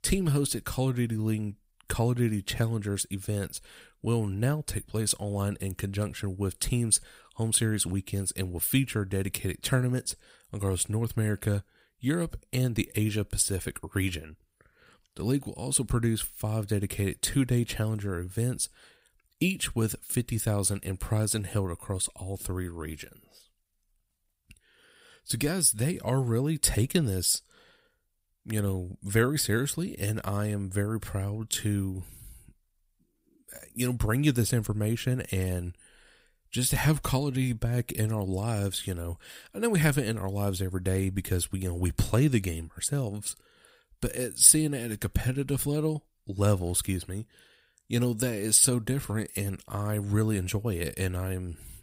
team-hosted Call of Duty League, Call of Duty Challengers events will now take place online in conjunction with teams' home series weekends, and will feature dedicated tournaments across North America, Europe, and the Asia Pacific region. The league will also produce five dedicated two-day challenger events, each with fifty thousand in prize and held across all three regions so guys they are really taking this you know very seriously and i am very proud to you know bring you this information and just have Duty back in our lives you know i know we have it in our lives every day because we you know we play the game ourselves but it, seeing it at a competitive level level excuse me you know that is so different and i really enjoy it and i'm